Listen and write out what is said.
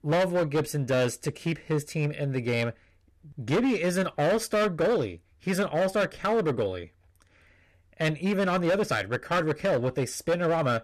love what gibson does to keep his team in the game gibby is an all-star goalie he's an all-star caliber goalie and even on the other side ricard raquel with a spinorama